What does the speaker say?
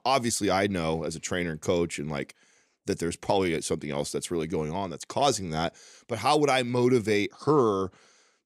obviously i know as a trainer and coach and like that there's probably something else that's really going on that's causing that but how would i motivate her